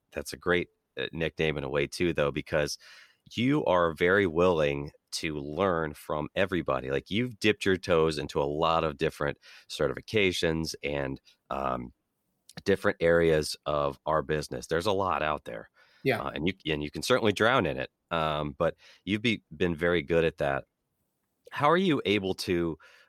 that's a great nickname in a way too, though, because you are very willing to learn from everybody. Like you've dipped your toes into a lot of different certifications and. Um, different areas of our business. There's a lot out there. Yeah, uh, and you and you can certainly drown in it. Um, but you've be, been very good at that. How are you able to